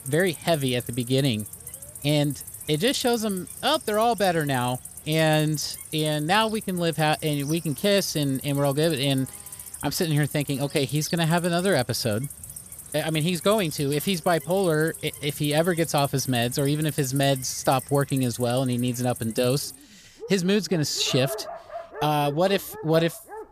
very heavy at the beginning, and it just shows them. Oh, they're all better now, and and now we can live ha- and we can kiss, and and we're all good and. I'm sitting here thinking, okay, he's going to have another episode. I mean, he's going to. If he's bipolar, if he ever gets off his meds or even if his meds stop working as well and he needs an up in dose, his mood's going to shift. Uh what if what if